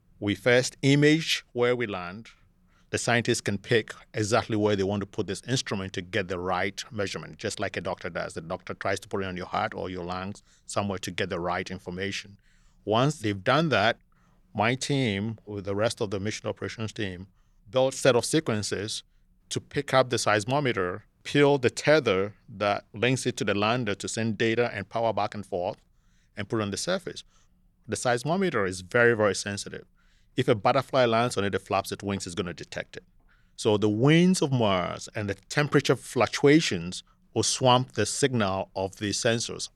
we first image where we land the scientists can pick exactly where they want to put this instrument to get the right measurement just like a doctor does the doctor tries to put it on your heart or your lungs somewhere to get the right information once they've done that my team with the rest of the mission operations team built a set of sequences to pick up the seismometer. Peel the tether that links it to the lander to send data and power back and forth, and put it on the surface. The seismometer is very, very sensitive. If a butterfly lands on it the it flaps its wings, it's going to detect it. So the winds of Mars and the temperature fluctuations will swamp the signal of the sensors.